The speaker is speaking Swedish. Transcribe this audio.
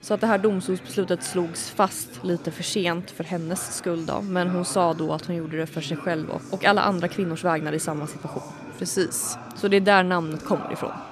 Så att det här domstolsbeslutet slogs fast lite för sent för hennes skull då, men hon sa då att hon gjorde det för sig själv och, och alla andra kvinnors vägnar i samma situation. Precis. Så det är där namnet kommer ifrån.